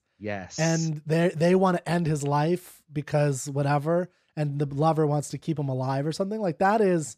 Yes, and they they want to end his life because whatever. And the lover wants to keep him alive or something like that is